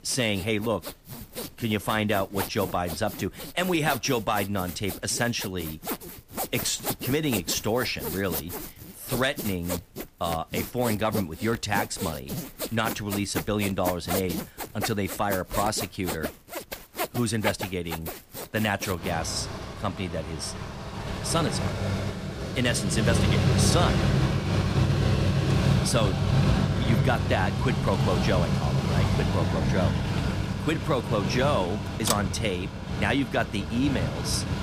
saying, Hey, look, can you find out what Joe Biden's up to? And we have Joe Biden on tape essentially Ex- committing extortion, really, threatening uh, a foreign government with your tax money not to release a billion dollars in aid until they fire a prosecutor who's investigating the natural gas company that his son is on. In essence, investigating his son. So you've got that quid pro quo Joe, I call him, right? Quid pro quo Joe. Quid pro quo Joe is on tape. Now you've got the emails.